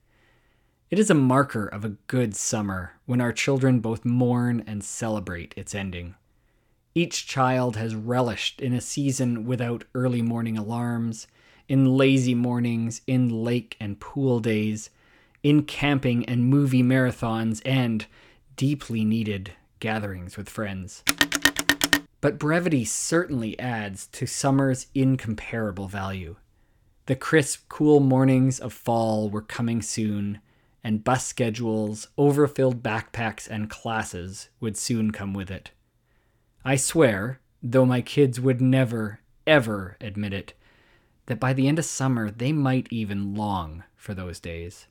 It is a marker of a good summer when our children both mourn and celebrate its ending. Each child has relished in a season without early morning alarms, in lazy mornings, in lake and pool days. In camping and movie marathons, and deeply needed gatherings with friends. But brevity certainly adds to summer's incomparable value. The crisp, cool mornings of fall were coming soon, and bus schedules, overfilled backpacks, and classes would soon come with it. I swear, though my kids would never, ever admit it, that by the end of summer they might even long for those days.